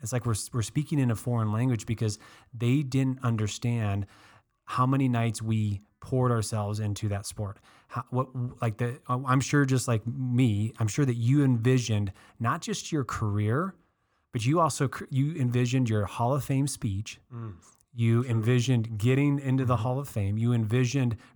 It's like we're we're speaking in a foreign language because they didn't understand how many nights we poured ourselves into that sport how, what like the i'm sure just like me i'm sure that you envisioned not just your career but you also you envisioned your hall of fame speech mm. You envisioned True. getting into the mm-hmm. Hall of Fame. You envisioned